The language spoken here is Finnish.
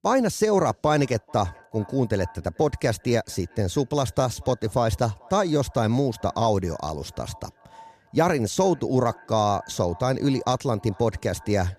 Paina seuraa painiketta, kun kuuntelet tätä podcastia sitten Suplasta, Spotifysta tai jostain muusta audioalustasta. Jarin Soutu Soutain yli Atlantin podcastia